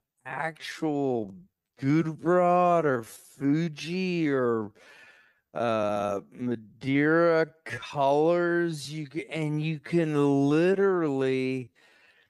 actual Broad or Fuji or uh, Madeira colors. You can, and you can literally